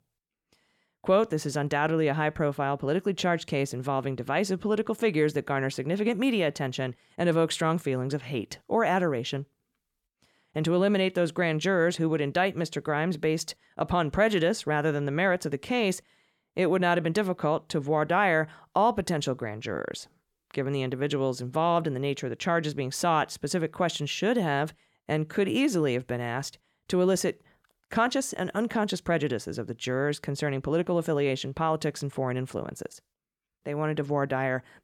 Quote, This is undoubtedly a high profile, politically charged case involving divisive political figures that garner significant media attention and evoke strong feelings of hate or adoration. And to eliminate those grand jurors who would indict Mr. Grimes based upon prejudice rather than the merits of the case. It would not have been difficult to voir dire all potential grand jurors. Given the individuals involved and the nature of the charges being sought, specific questions should have and could easily have been asked to elicit conscious and unconscious prejudices of the jurors concerning political affiliation, politics, and foreign influences. They wanted to voir dire